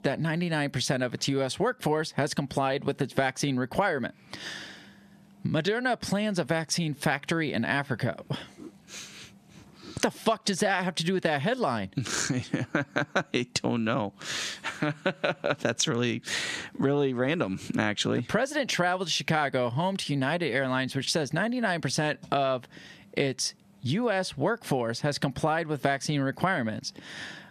that 99% of its U.S. workforce has complied with its vaccine requirement. Moderna plans a vaccine factory in Africa. The fuck does that have to do with that headline? I don't know. That's really really random actually. The president traveled to Chicago home to United Airlines which says 99% of its US workforce has complied with vaccine requirements.